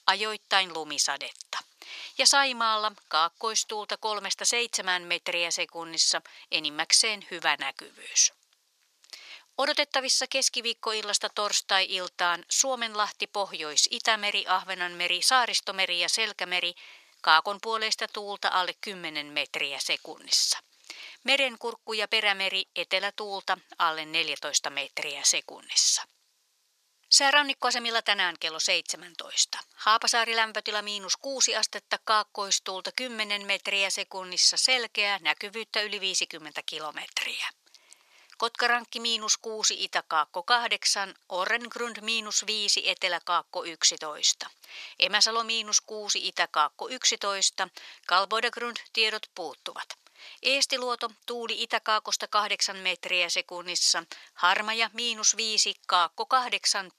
ajoittain lumisadetta. Ja Saimaalla, kaakkoistuulta 3-7 metriä sekunnissa, enimmäkseen hyvä näkyvyys. Odotettavissa keskiviikkoillasta torstai-iltaan Suomenlahti, Pohjois-Itämeri, Ahvenanmeri, Saaristomeri ja Selkämeri kaakonpuoleista tuulta alle 10 metriä sekunnissa. Merenkurkku ja Perämeri etelätuulta alle 14 metriä sekunnissa. Sää rannikkoasemilla tänään kello 17. Haapasaarilämpötila miinus 6 astetta kaakkoistuulta 10 metriä sekunnissa selkeää näkyvyyttä yli 50 kilometriä. Kotkarankki miinus kuusi, Itäkaakko kahdeksan, Orrengrund miinus viisi, Eteläkaakko yksitoista. Emäsalo miinus kuusi, Itäkaakko yksitoista, Kalboidegrund tiedot puuttuvat. Eestiluoto, tuuli Itäkaakosta kahdeksan metriä sekunnissa, Harmaja miinus viisi, Kaakko kahdeksan